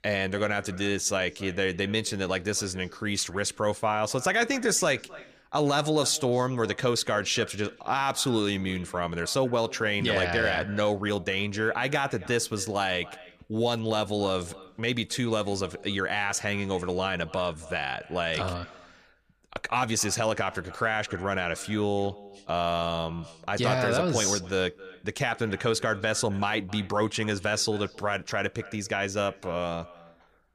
and they're gonna have to do this, like they they mentioned that like this is an increased risk profile. So it's like I think there's like a level of storm where the Coast Guard ships are just absolutely immune from, and they're so well trained, like yeah, they're yeah. at no real danger. I got that this was like one level of maybe two levels of your ass hanging over the line above that. Like, uh-huh. obviously, his helicopter could crash, could run out of fuel. Um, I yeah, thought there was a was... point where the, the captain of the Coast Guard vessel might be broaching his vessel to try to pick these guys up.